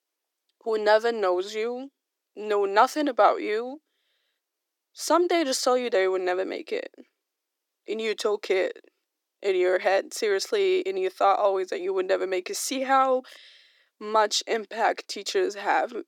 who never knows you know nothing about you someday just tell you that you would never make it. And you took it in your head, seriously, and you thought always that you would never make it. See how much impact teachers have